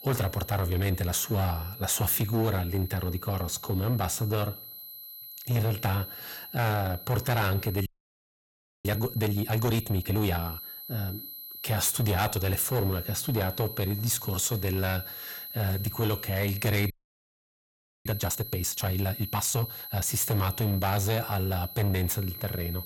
oltre a portare ovviamente la sua, la sua figura all'interno di Coros come ambassador, in realtà eh, porterà anche degli, arg- degli algoritmi che lui ha, eh, che ha studiato, delle formule che ha studiato per il discorso del, eh, di quello che è il Grade Adjusted Pace, cioè il, il passo sistemato in base alla pendenza del terreno,